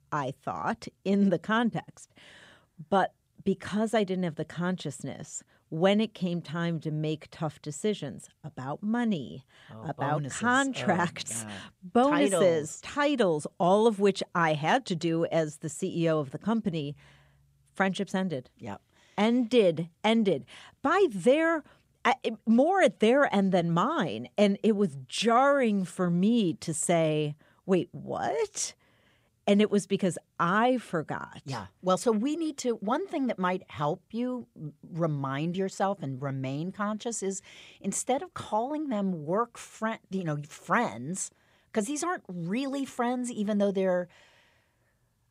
I thought, in the context. But because I didn't have the consciousness, when it came time to make tough decisions about money, oh, about bonuses. contracts, oh, bonuses, titles. titles, all of which I had to do as the CEO of the company friendships ended yeah ended ended by their more at their end than mine and it was jarring for me to say wait what and it was because i forgot yeah well so we need to one thing that might help you remind yourself and remain conscious is instead of calling them work friends you know friends because these aren't really friends even though they're